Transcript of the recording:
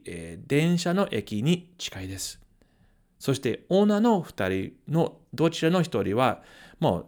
、電車の駅に近いです。そして、オーナーの二人のどちらの一人は、もう